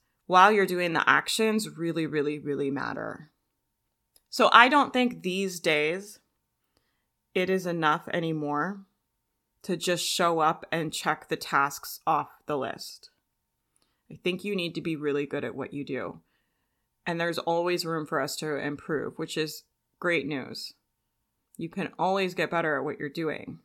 while you're doing the actions really, really, really matter. So, I don't think these days it is enough anymore to just show up and check the tasks off the list. I think you need to be really good at what you do. And there's always room for us to improve, which is. Great news. You can always get better at what you're doing.